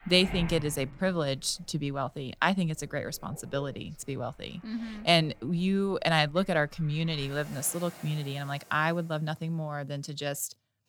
they think it is a privilege to be wealthy. I think it's a great responsibility to be wealthy. Mm-hmm. And you and I look at our community, we live in this little community, and I'm like, I would love nothing more than to just